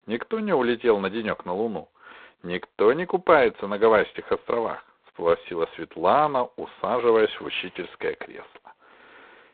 никто не улетел на денек на Луну. Никто не купается на Гавайских островах, спросила Светлана, усаживаясь в учительское кресло.